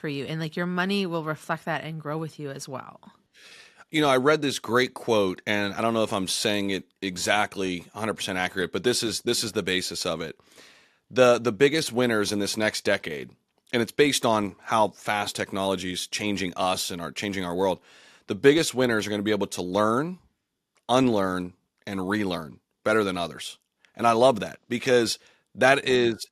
you, and like your money will reflect that and grow with you as well. You know, I read this great quote, and I don't know if I'm saying it exactly 100 percent accurate, but this is this is the basis of it. the The biggest winners in this next decade, and it's based on how fast technology is changing us and are changing our world. The biggest winners are going to be able to learn, unlearn, and relearn better than others. And I love that because that is,